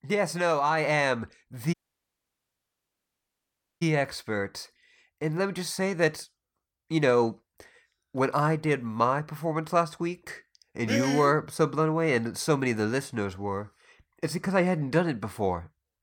Yes, no, I am the expert. And let me just say that, you know. When I did my performance last week, and you mm. were so blown away, and so many of the listeners were, it's because I hadn't done it before.